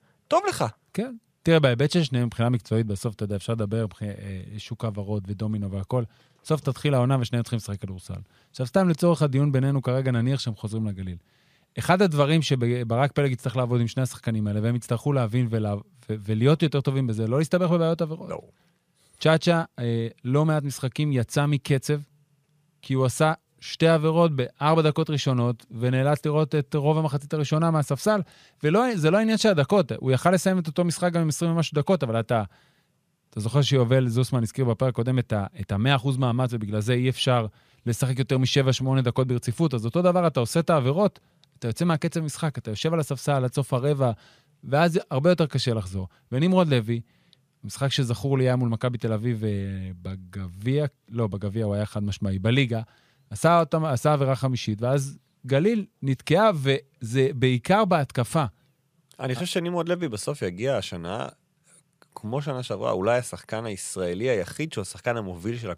טוב לך. כן. תראה, בהיבט של שניהם, מבחינה מקצועית, בסוף, אתה יודע, אפשר לדבר בחי, אה, שוק ההברות ודומינו והכול. בסוף תתחיל העונה ושניהם צריכים לשחק כדורסל. עכשיו סתם לצורך הדיון בינינו כרגע, נניח שהם חוזרים לגליל. אחד הדברים שברק פלג יצטרך לעבוד עם שני השחקנים האלה, והם יצטרכו להבין ולה... ו... ולהיות יותר טובים בזה, לא להסתבך בבעיות עבירות. לא. צ'אצ'ה, אה, לא מעט משחקים, יצא מקצב, כי הוא עשה שתי עבירות בארבע דקות ראשונות, ונאלץ לראות את רוב המחצית הראשונה מהספסל, וזה לא העניין של הדקות, הוא יכל לסיים את אותו משחק גם עם עשרים ומשהו דקות, אבל אתה... אתה זוכר שיובל זוסמן הזכיר בפרק הקודם את ה-100% מאמץ, ובגלל זה אי אפשר לשחק יותר משבע-שמונה דקות ברציפות? אז אותו דבר, אתה עושה את העבירות, אתה יוצא מהקצב משחק, אתה יושב על הספסל עד סוף הרבע, ואז הרבה יותר קשה לחזור. ונמרוד לוי, משחק שזכור לי היה מול מכבי תל אביב בגביע, לא, בגביע הוא היה חד משמעי, בליגה, עשה עבירה חמישית, ואז גליל נתקעה, וזה בעיקר בהתקפה. אני חושב שנמרוד לוי בסוף יגיע השנה. כמו שנה שעברה, אולי השחקן הישראלי היחיד שהוא השחקן המוביל של